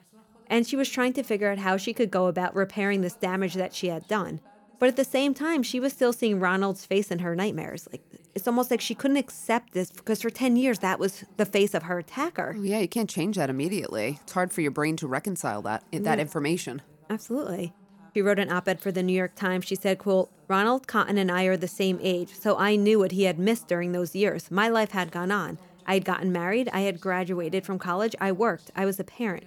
and she was trying to figure out how she could go about repairing this damage that she had done but at the same time, she was still seeing Ronald's face in her nightmares. Like it's almost like she couldn't accept this because for ten years that was the face of her attacker. Oh, yeah, you can't change that immediately. It's hard for your brain to reconcile that yes. that information. Absolutely. She wrote an op-ed for the New York Times. She said, "Quote: Ronald Cotton and I are the same age, so I knew what he had missed during those years. My life had gone on. I had gotten married. I had graduated from college. I worked. I was a